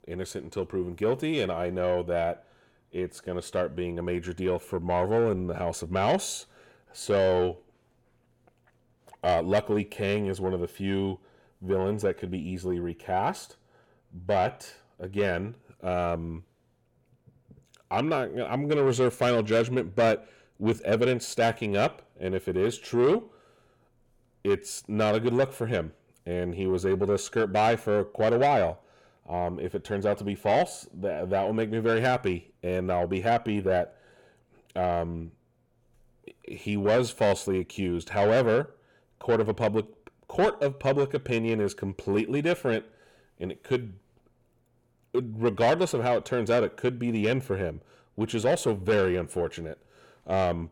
innocent until proven guilty. And I know that it's going to start being a major deal for Marvel and the House of Mouse. So, uh, luckily, Kang is one of the few villains that could be easily recast. But again, um, I'm not I'm gonna reserve final judgment, but with evidence stacking up and if it is true, it's not a good look for him. And he was able to skirt by for quite a while. Um, if it turns out to be false, th- that will make me very happy And I'll be happy that um, he was falsely accused. However, court of a public, court of public opinion is completely different and it could be Regardless of how it turns out, it could be the end for him, which is also very unfortunate. Um,